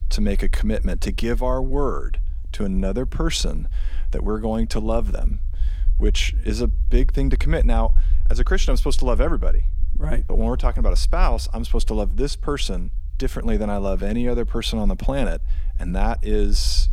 to make a commitment to give our word to another person that we're going to love them, which is a big thing to commit. Now, as a Christian, I'm supposed to love everybody. Right. But when we're talking about a spouse, I'm supposed to love this person differently than I love any other person on the planet. And that is